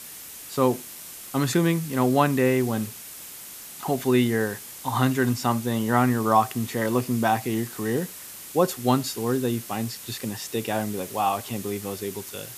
So, I'm assuming, you know, one day when, hopefully, you're 100 and something, you're on your rocking chair looking back at your career. What's one story that you find just going to stick out and be like, "Wow, I can't believe I was able to